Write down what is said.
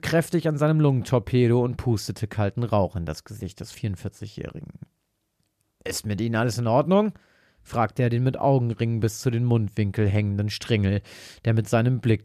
kräftig an seinem Lungentorpedo und pustete kalten Rauch in das Gesicht des vierundvierzigjährigen. Ist mit Ihnen alles in Ordnung? fragte er den mit Augenringen bis zu den Mundwinkel hängenden Stringel, der mit seinem Blick